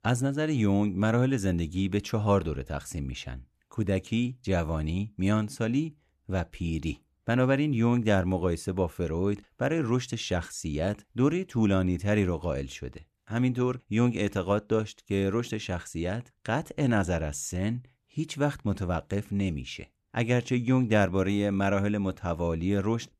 از نظر یونگ مراحل زندگی به چهار دوره تقسیم میشن. کودکی، جوانی، میانسالی و پیری. بنابراین یونگ در مقایسه با فروید برای رشد شخصیت دوره طولانی تری رو قائل شده. همینطور یونگ اعتقاد داشت که رشد شخصیت قطع نظر از سن هیچ وقت متوقف نمیشه. اگرچه یونگ درباره مراحل متوالی رشد